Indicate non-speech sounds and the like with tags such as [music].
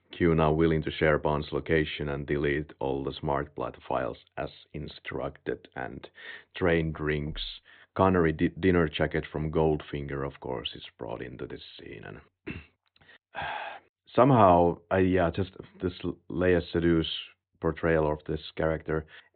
Q now willing to share Bond's location and delete all the smart plot files as instructed and train drinks. Connery di- dinner jacket from Goldfinger, of course, is brought into this scene. And [clears throat] Somehow, I, yeah, just this Leia Seduce portrayal of this character.